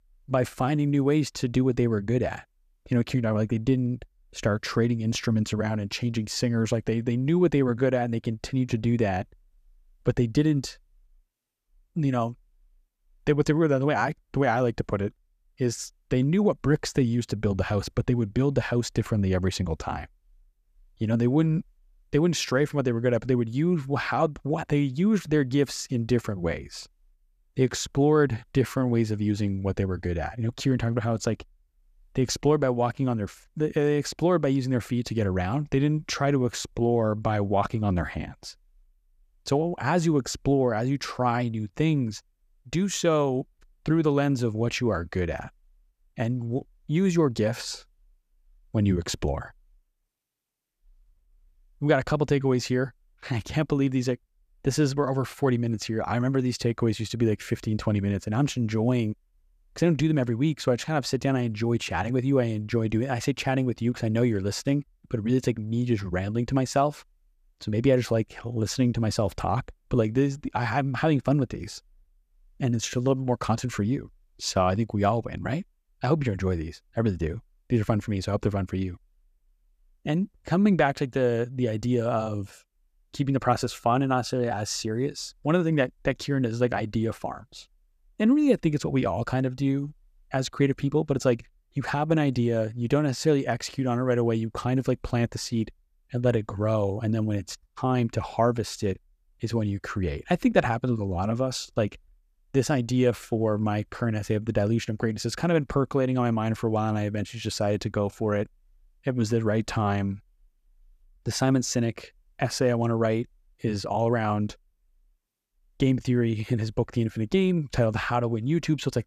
by finding new ways to do what they were good at. You know, like they didn't start trading instruments around and changing singers. Like they, they knew what they were good at, and they continued to do that. But they didn't, you know, they what they were the way I the way I like to put it is they knew what bricks they used to build the house, but they would build the house differently every single time you know they wouldn't they wouldn't stray from what they were good at but they would use how what they used their gifts in different ways they explored different ways of using what they were good at you know kieran talked about how it's like they explored by walking on their they explored by using their feet to get around they didn't try to explore by walking on their hands so as you explore as you try new things do so through the lens of what you are good at and w- use your gifts when you explore we got a couple takeaways here. I can't believe these like this is we're over 40 minutes here. I remember these takeaways used to be like 15, 20 minutes. And I'm just enjoying because I don't do them every week. So I just kind of sit down. I enjoy chatting with you. I enjoy doing I say chatting with you because I know you're listening, but really it's like me just rambling to myself. So maybe I just like listening to myself talk. But like this I'm having fun with these. And it's just a little bit more content for you. So I think we all win, right? I hope you enjoy these. I really do. These are fun for me, so I hope they're fun for you. And coming back to like the, the idea of keeping the process fun and not necessarily as serious, one of the things that, that Kieran does is like idea farms. And really, I think it's what we all kind of do as creative people, but it's like you have an idea, you don't necessarily execute on it right away, you kind of like plant the seed and let it grow. And then when it's time to harvest it is when you create. I think that happens with a lot of us. Like this idea for my current essay of The Dilution of Greatness has kind of been percolating on my mind for a while, and I eventually decided to go for it. It was the right time. The Simon Sinek essay I want to write is all around game theory in his book *The Infinite Game*, titled *How to Win YouTube*. So it's